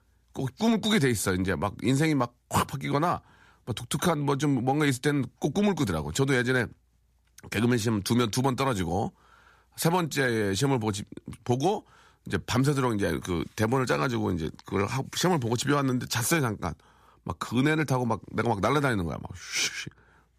꼭 꿈을 꾸게 돼 있어. 이제 막 인생이 막확 바뀌거나. 막 독특한, 뭐, 좀, 뭔가 있을 땐꼭 꿈을 꾸더라고. 저도 예전에 개그맨 시험 두면 두번 떨어지고 세 번째 시험을 보고, 지, 보고, 이제 밤새도록 이제 그 대본을 짜가지고 이제 그걸 하, 시험을 보고 집에 왔는데 잤어요, 잠깐. 막 그네를 타고 막 내가 막 날아다니는 거야. 막 슉슉.